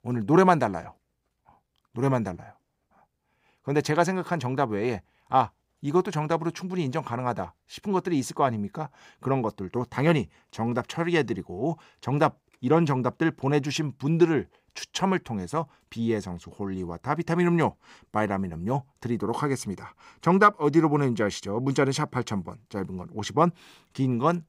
오늘 노래만 달라요. 노래만 달라요. 그런데 제가 생각한 정답 외에 아 이것도 정답으로 충분히 인정 가능하다 싶은 것들이 있을 거 아닙니까 그런 것들도 당연히 정답 처리해 드리고 정답 이런 정답들 보내주신 분들을 추첨을 통해서 비해성수 홀리와타 비타민 음료 바이 라민 음료 드리도록 하겠습니다 정답 어디로 보내는지 아시죠 문자는 샵 (8000번) 짧은 건 (50원) 긴건